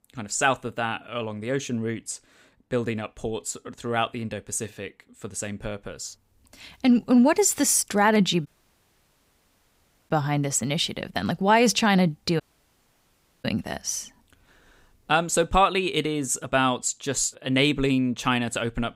kind of south of that along the ocean routes. Building up ports throughout the Indo Pacific for the same purpose. And, and what is the strategy behind this initiative then? Like, why is China doing this? Um, so, partly it is about just enabling China to open up